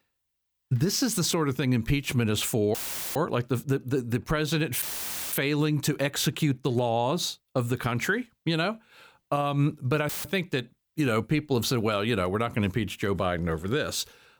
this is the sort of thing impeachment is for like the, the, the, the president failing to execute the laws of the country, you know? Um, but I think that, you know, people have said, well, you know, we're not going to impeach Joe Biden over this.